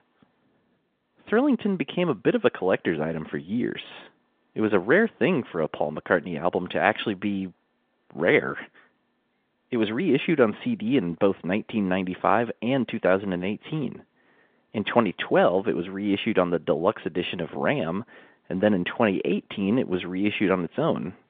Thrillington became a bit of a collector's item for years. It was a rare thing for a Paul McCartney album to actually be. rare. It was reissued on CD in both 1995 and 2018. In 2012, it was reissued on the deluxe edition of RAM, and then in 2018, it was reissued on its own,